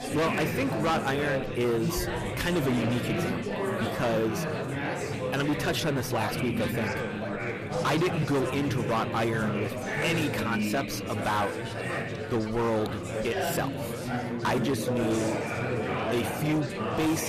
Well, I think wrought iron is kind of a unique example because and we touched on this last week, I think. I didn't go into wrought iron with any concepts about the world itself. I just knew a few